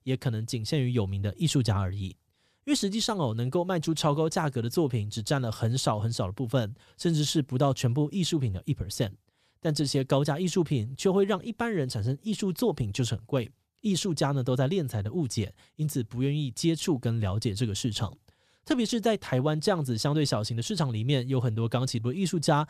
也可能仅限于有名的艺术家而已。因为实际上哦，能够卖出超高价格的作品，只占了很少很少的部分，甚至是不到全部艺术品的一 percent。但这些高价艺术品却会让一般人产生艺术作品就是很贵，艺术家呢都在练财的误解，因此不愿意接触跟了解这个市场。特别是在台湾这样子相对小型的市场里面，有很多钢琴的艺术家